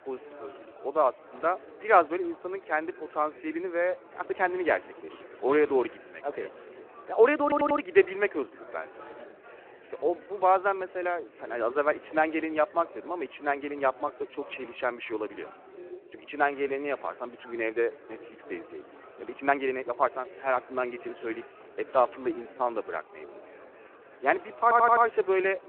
pozitif özgürlük. O da aslında biraz böyle insanın kendi potansiyelini ve aslında kendini gerçekleştirmek. Oraya doğru gitmek hmm. okay. okay. Ya yani Oraya doğru gidebilmek özgürlük bence. i̇şte o bu bazen mesela hani az evvel içinden geleni yapmak dedim ama içinden yapmak yapmakla çok çelişen bir şey olabiliyor. Çünkü içinden geleni yaparsan bütün gün evde Netflix'te izleyebilirsin. Hı-hı. Ya da içinden geleni yaparsan her aklından geçeni söyleyip etrafında insan da bırakmayabilirsin. Yani bir parça böyle